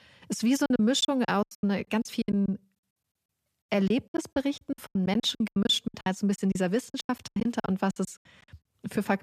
es ist wie so eine Mischung aus so einer ganz vielen. Erlebnisberichten von Menschen gemischt mit halt so ein bisschen dieser Wissenschaft dahinter und was es für